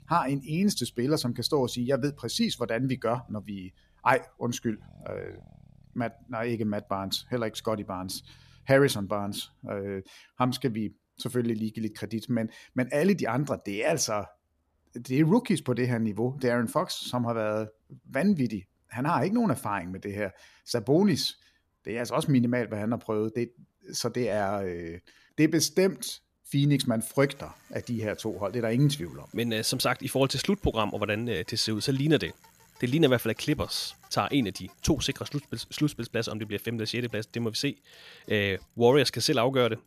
har en eneste spiller som kan stå og sige, jeg ved præcis hvordan vi gør når vi, ej undskyld uh, Matt, nej ikke Matt Barnes heller ikke Scotty Barnes Harrison Barnes, uh, ham skal vi selvfølgelig lige give lidt kredit, men, men alle de andre, det er altså det er rookies på det her niveau, det er en Fox som har været vanvittig han har ikke nogen erfaring med det her. Sabonis, det er altså også minimalt, hvad han har prøvet. Det, så det er øh, det er bestemt Phoenix, man frygter af de her to hold. Det er der ingen tvivl om. Men øh, som sagt, i forhold til slutprogram og hvordan øh, det ser ud, så ligner det. Det ligner i hvert fald, at Clippers tager en af de to sikre slutspils, slutspilspladser, om det bliver femte eller sjette plads. Det må vi se. Æh, Warriors kan selv afgøre det.